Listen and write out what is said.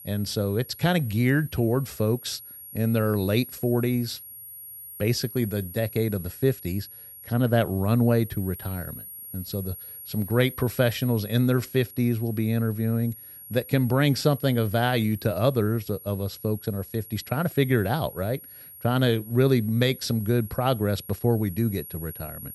and so it's kind of geared toward folks in their late 40s basically the decade of the 50s kind of that runway to retirement and so the some great professionals in their 50s will be interviewing that can bring something of value to others of us folks in our 50s trying to figure it out right trying to really make some good progress before we do get to